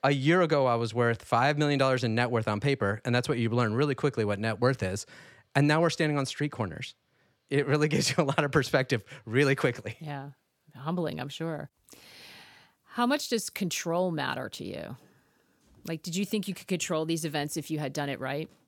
a year ago I was worth 5 million dollars in net worth on paper and that's what you learn really quickly what net worth is. And now we're standing on street corners. It really gives you a lot of perspective really quickly. Yeah. Humbling, I'm sure. How much does control matter to you? Like, did you think you could control these events if you had done it right?